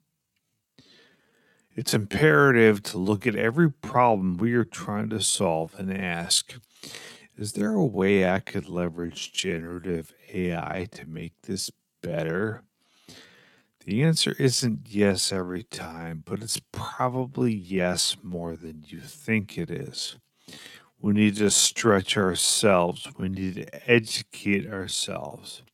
it's imperative to look at every problem we are trying to solve and ask is there a way i could leverage generative ai to make this better the answer isn't yes every time, but it's probably yes more than you think it is. We need to stretch ourselves. We need to educate ourselves.